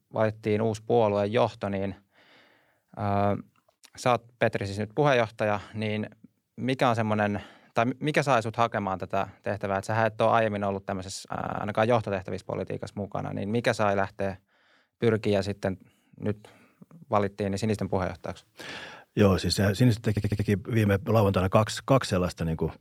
valittiin uusi puolueen johto, niin ö, sä oot Petri siis nyt puheenjohtaja, niin mikä on semmonen, tai mikä sai sut hakemaan tätä tehtävää, että et, et ole aiemmin ollut tämmöisessä ainakaan johtotehtävissä politiikassa mukana, niin mikä sai lähteä pyrkiä sitten nyt valittiin niin sinisten puheenjohtajaksi? Joo, siis sinistä teki viime lauantaina kaksi, kaksi sellaista niin kuin